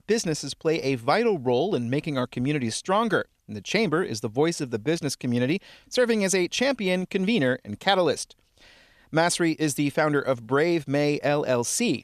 businesses play a vital role in making our communities stronger. In the chamber is the voice of the business community, serving as a champion, convener, and catalyst. Masri is the founder of Brave May LLC.